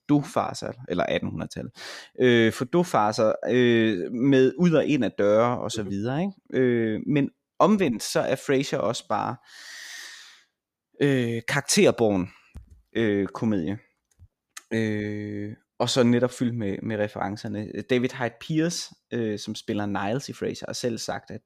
eller 1800-tallet, øh, fordo øh, med ud og ind af døre og så videre. Ikke? Øh, men omvendt så er Fraser også bare øh, karakterborn komedie. Øh, og så netop fyldt med, med referencerne. David Hyde Pierce, øh, som spiller Niles i Fraser, har selv sagt, at